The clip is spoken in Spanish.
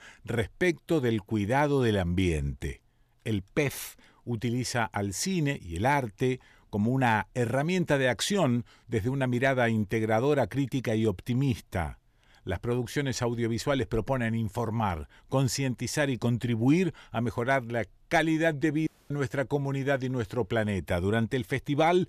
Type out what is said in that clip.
respecto del cuidado del ambiente. El PEF utiliza al cine y el arte como una herramienta de acción desde una mirada integradora, crítica y optimista. Las producciones audiovisuales proponen informar, concientizar y contribuir a mejorar la calidad de vida nuestra comunidad y nuestro planeta. Durante el festival